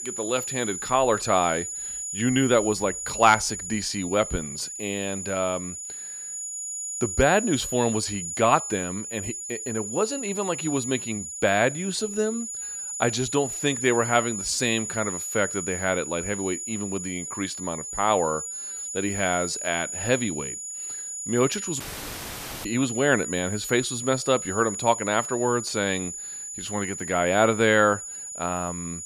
get the left-handed collar tie, you knew that was like classic DC weapons. And um, the bad news for him was he got them, and he, and it wasn't even like he was making bad use of them i just don't think they were having the same kind of effect that they had at light heavyweight even with the increased amount of power that he has at heavyweight miocich was he, he was wearing it man his face was messed up you heard him talking afterwards saying he just wanted to get the guy out of there um,